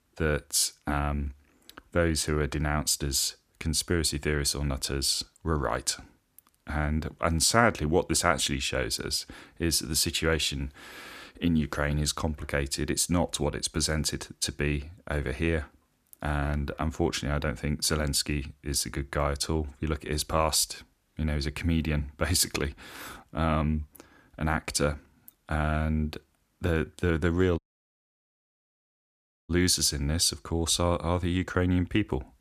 that um, those who are denounced as conspiracy theorists or nutters were right and and sadly what this actually shows us is that the situation in ukraine is complicated it's not what it's presented to be over here and unfortunately i don't think zelensky is a good guy at all if you look at his past you know he's a comedian basically um an actor and the the, the real losers in this of course are, are the ukrainian people